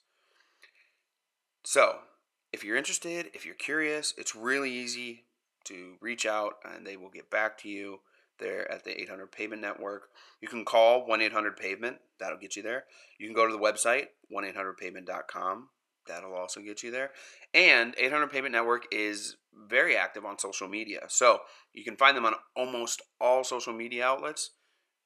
So, if you're interested, if you're curious, it's really easy to reach out and they will get back to you there at the 800 Payment Network. You can call 1 800 Payment, that'll get you there. You can go to the website, 1 800Payment.com that'll also get you there and 800 payment network is very active on social media so you can find them on almost all social media outlets